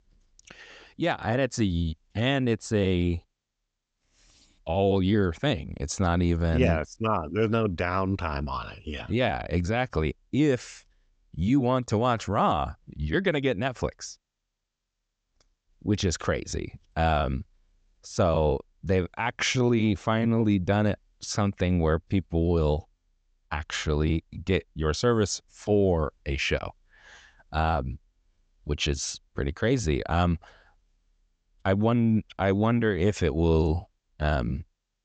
yeah, and it's a and it's a all year thing. It's not even. Yeah, it's not. There's no downtime on it. Yeah. Yeah, exactly. If you want to watch Raw, you're going to get Netflix, which is crazy. Um, so they've actually finally done it something where people will actually get your service for a show, um, which is pretty crazy. Um, I, won- I wonder if it will um